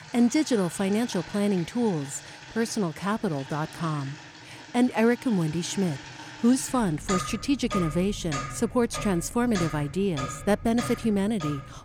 and digital financial planning tools. PersonalCapital.com and Eric and Wendy Schmidt whose fund for strategic innovation supports transformative ideas that benefit humanity